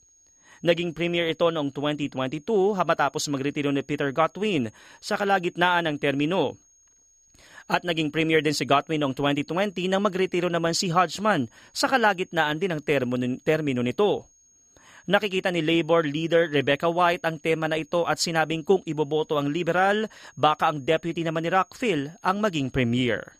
Naging premier ito noong 2022 haba tapos magretiro ni Peter Godwin sa kalagitnaan ng termino. At naging premier din si Godwin noong 2020 nang magretiro naman si Hodgman sa kalagitnaan din ng termo- termino nito. Nakikita ni labor leader Rebecca White ang tema na ito at sinabing kung iboboto ang Liberal, baka ang deputy naman ni Rockwell ang maging premier.